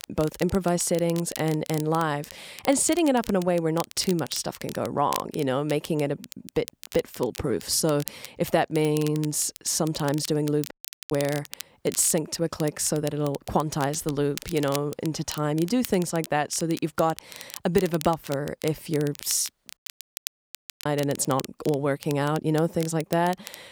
both improvised settings and and live and setting it up in a way where not too much stuff can go wrong you know making it a bit bit foolproof so if that means sometimes doing looping where it's synced to a click so that it'll quantize the loop you know into time you do things like that so that you've got a bit of a buffer if you're s- night and it's not all working out you know things like that